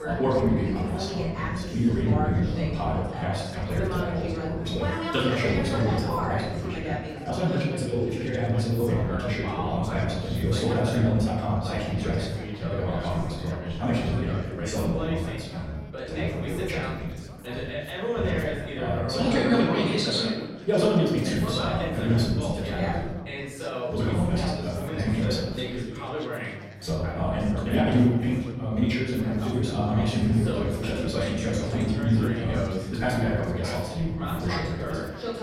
uh, or anywhere you get your podcasts um, and leaving a rating and review on, a, on the podcast kind of player if it's an apple or or something does make the show more discoverable and does help out a lot so i do appreciate that i also have merchandise available if you care to have my silly logo on a t-shirt or a mouse pad or something you can go to store.streamelements.com slash tv stravis and pick up i got coffee mugs as well um, i'm actually going to be getting myself one of the big mouse pads um, to have for overhead shots when i'm painting because i think i think that'll be fun to have uh so oh, that's right you were helping brian get his stuff set up yeah i was helping him get his paint streams um kind of giving him some some tips on what i was doing those are coming along nice he's uh his new camera setup looks really good so uh and and yeah i do paint uh miniatures and and figures uh on my stream here at uh, twitch.tv slash tv stravis a couple times a week usually um this past week, I had a couple of guest spots to do uh, on other shows and I got busy.